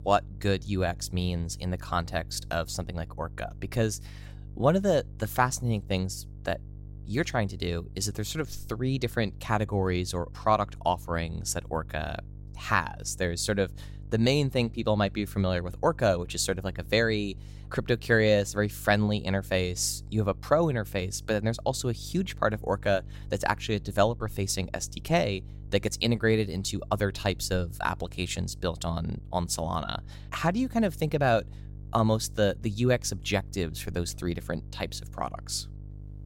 what good UX means in the context of something like Orca because one of the the fascinating things that you're trying to do is that there's sort of three different categories or product offerings that Orca has. there's sort of the main thing people might be familiar with Orca, which is sort of like a very crypto curious very friendly interface. you have a pro interface but then there's also a huge part of Orca that's actually a developer facing SDK that gets integrated into other types of applications built on on Solana. How do you kind of think about almost the the UX objectives for those three different types of products?